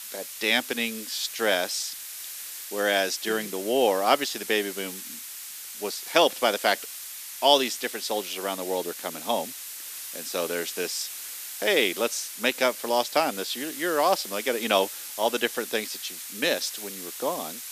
that dampening stress. Whereas during mm-hmm. the war, obviously the baby boom was helped by the fact all these different soldiers around the world are coming home and so there's this hey let's make up for lost time this you're awesome i got you know all the different things that you've missed when you were gone